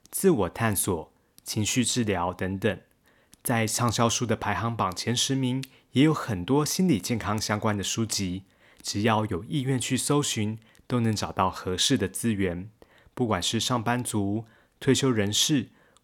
自我探索、情绪治疗等等。在畅销书的排行榜前十名，也有很多心理健康相关的书籍。只要有意愿去搜寻，都能找到合适的资源。不管是上班族、退休人士